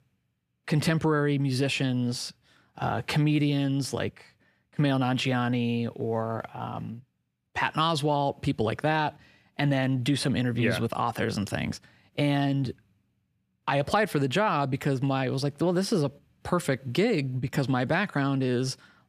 contemporary musicians, uh, comedians like Kumail Nanciani or um, Pat Oswald, people like that. And then do some interviews yeah. with authors and things. And I applied for the job because my it was like, well, this is a perfect gig because my background is